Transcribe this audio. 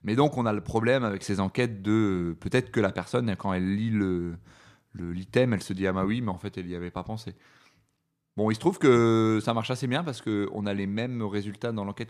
Mais donc, on a le problème avec ces enquêtes de euh, peut-être que la personne, quand elle lit le, le, l'item, elle se dit ah bah ben oui, mais en fait, elle n'y avait pas pensé. Bon, il se trouve que ça marche assez bien parce qu'on a les mêmes résultats dans